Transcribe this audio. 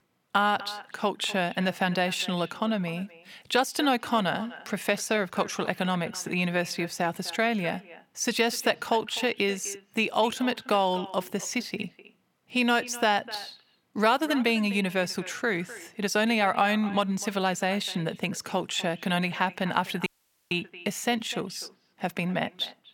Art, Culture and the Foundational Economy, Justin O'Connor, Professor of Cultural Economics at the University of South Australia, suggests that culture is the ultimate goal of the city. He notes that rather than being a universal truth, it is only our own modern civilization that thinks culture can only happen after the essentials have been met.